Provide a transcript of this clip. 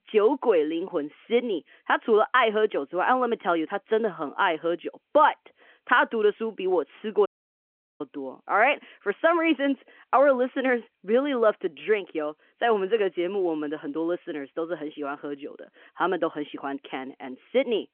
酒鬼灵魂，Sydney，他除了爱喝酒之外，I don't let me tell you，他真的很爱喝酒，But。他读的书比我吃过要多。All right, for some reasons, our listeners really love to drink. y yo 在我们这个节目，我们的很多 listeners 都是很喜欢喝酒的。他们都很喜欢 Ken and Sydney.